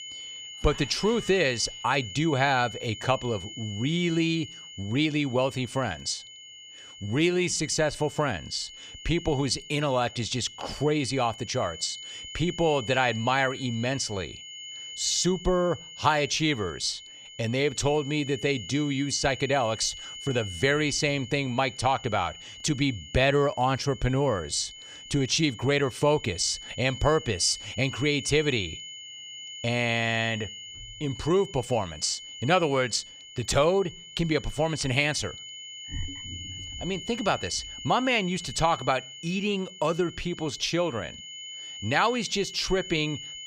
but the truth is, I do have a couple of really, really wealthy friends, really successful friends, people whose intellect is just crazy off the charts, people that I admire immensely, super high achievers. And they have told me that they do use psychedelics for the very same thing Mike talked about to be better entrepreneurs, to achieve greater focus and purpose and creativity. And improve performance. In other words, the toad can be a performance enhancer. I mean, think about this. My man used to talk about eating other people's children. Now he's just tripping